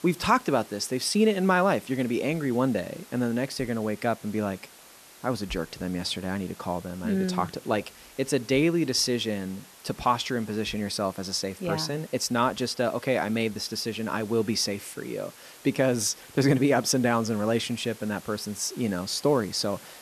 We've talked about this. They've seen it in my life. You're going to be angry one day and then the next day you're going to wake up and be like, I was a jerk to them yesterday. I need to call them. I need mm. to talk to like it's a daily decision to posture and position yourself as a safe person yeah. it's not just a okay i made this decision i will be safe for you because there's going to be ups and downs in relationship and that person's you know story so